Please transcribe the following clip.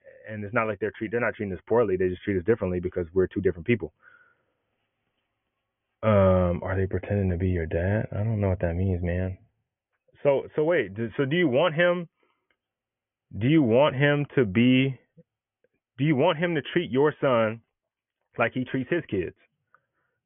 and it's not like they're treat—they're not treating us poorly. They just treat us differently because we're two different people. Um, are they pretending to be your dad? I don't know what that means, man. So, so wait. So, do you want him? Do you want him to be? Do you want him to treat your son like he treats his kids?